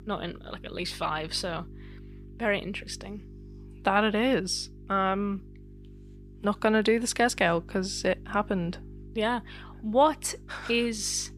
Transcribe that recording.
Not in like at least five. So very interesting. That it is. Um, not going to do the scare scale because it happened. Yeah. What is,